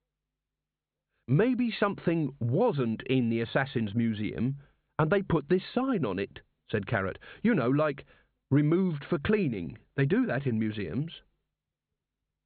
maybe something wasn't in the assassin's museum and they put this sign on it said carrot you know like removed for cleaning they do that in museums